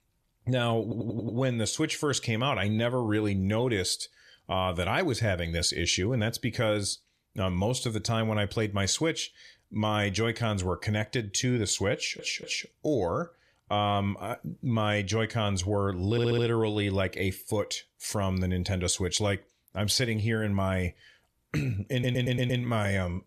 Now, when the Switch first came out, I never really noticed uh, that I was having this issue, and that's because uh, most of the time when I played my Switch, my Joy Cons were connected to the Switch, or um, my Joy Cons were literally like a foot from the Nintendo Switch. Like I'm sitting here in my in my um,